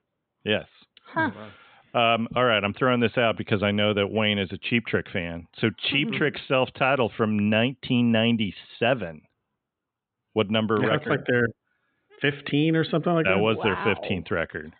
yes. Huh. Um, all right, I'm throwing this out because I know that Wayne is a Cheap Trick fan. So Cheap mm-hmm. Trick self title from 1997. What number? That's like their 15 or something like that. That Was wow. their 15th record?